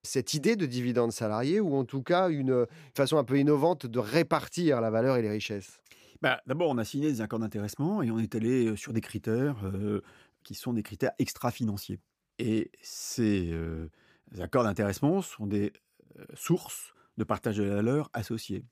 cette idée de dividende salarié ou en tout cas une façon un peu innovante de répartir la valeur et les richesses ben, D'abord, on a signé des accords d'intéressement et on est allé sur des critères euh, qui sont des critères extra-financiers. Et ces euh, accords d'intéressement sont des euh, sources de partage de la valeur associées.